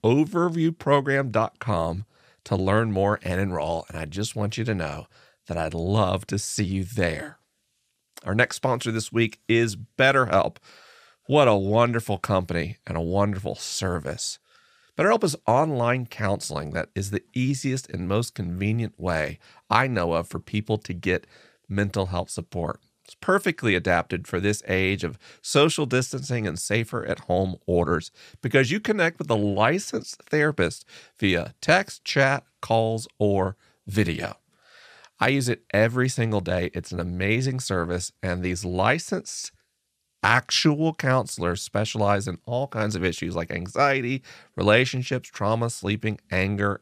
overviewprogram.com to learn more and enroll. And I just want you to know that I'd love to see you there. Our next sponsor this week is BetterHelp what a wonderful company and a wonderful service betterhelp is online counseling that is the easiest and most convenient way i know of for people to get mental health support it's perfectly adapted for this age of social distancing and safer at home orders because you connect with a licensed therapist via text chat calls or video i use it every single day it's an amazing service and these licensed Actual counselors specialize in all kinds of issues like anxiety, relationships, trauma, sleeping, anger,